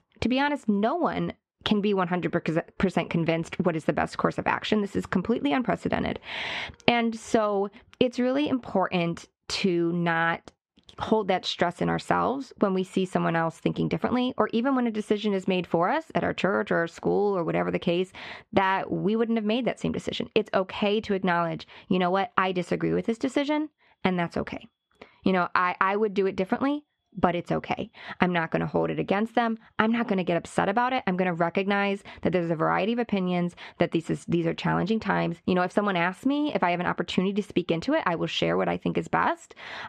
To be honest, no one can be 100% convinced what is the best course of action. This is completely unprecedented. And so it's really important to not hold that stress in ourselves when we see someone else thinking differently or even when a decision is made for us at our church or our school or whatever the case that we wouldn't have made that same decision it's okay to acknowledge you know what i disagree with this decision and that's okay you know i i would do it differently but it's okay. I'm not going to hold it against them. I'm not going to get upset about it. I'm going to recognize that there's a variety of opinions, that this these, these are challenging times. You know, if someone asks me, if I have an opportunity to speak into it, I will share what I think is best.